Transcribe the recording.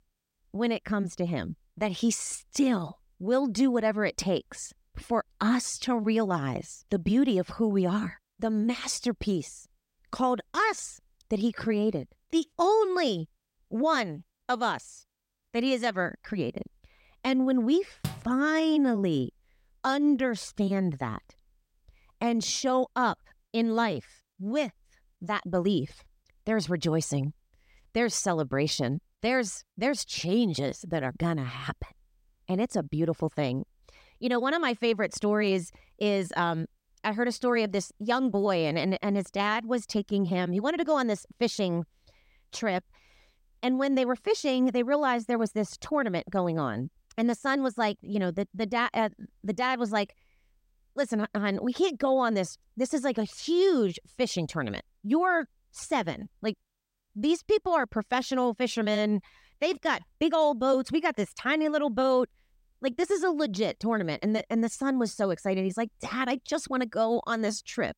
when it comes to him, that he still will do whatever it takes for us to realize the beauty of who we are the masterpiece called us that he created, the only one of us that he has ever created. And when we finally understand that and show up in life with that belief there's rejoicing there's celebration there's there's changes that are gonna happen and it's a beautiful thing you know one of my favorite stories is um i heard a story of this young boy and and, and his dad was taking him he wanted to go on this fishing trip and when they were fishing they realized there was this tournament going on and the son was like you know the the dad uh, the dad was like listen on we can't go on this this is like a huge fishing tournament you're 7 like these people are professional fishermen they've got big old boats we got this tiny little boat like this is a legit tournament and the and the son was so excited he's like dad i just want to go on this trip